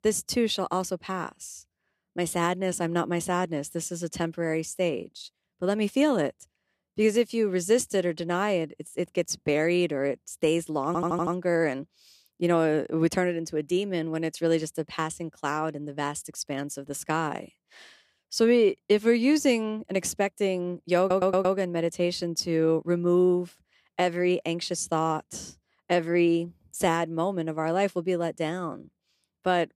this too shall also pass my sadness i'm not my sadness this is a temporary stage but let me feel it because if you resist it or deny it it's, it gets buried or it stays longer and you know we turn it into a demon when it's really just a passing cloud in the vast expanse of the sky so we, if we're using and expecting yoga and meditation to remove every anxious thought every sad moment of our life will be let down but